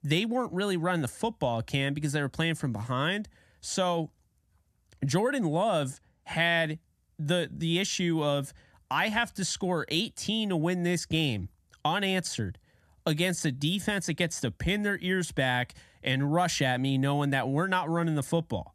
They weren't really running the football, Cam, because they were playing from behind. So. Jordan Love had the the issue of I have to score 18 to win this game unanswered against a defense that gets to pin their ears back and rush at me knowing that we're not running the football.